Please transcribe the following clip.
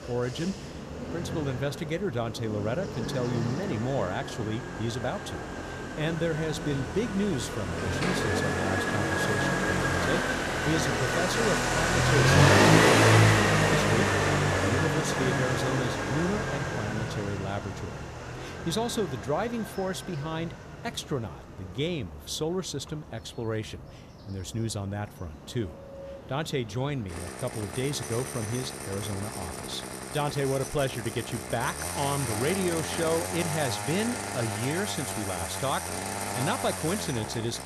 origin. Principal Investigator Dante Loretta can tell you many more. Actually, he's about to. And there has been big news from the mission since our last conversation with Dante. He is a professor of planetary science and cosmochemistry at the University of Arizona's Lunar and Planetary Laboratory. He's also the driving force behind Extronaut, the game of solar system exploration. And there's news on that front, too. Dante joined me a couple of days ago from his Arizona office. Dante, what a pleasure to get you back on the radio show. It has been a year since we last talked, and not by coincidence, it has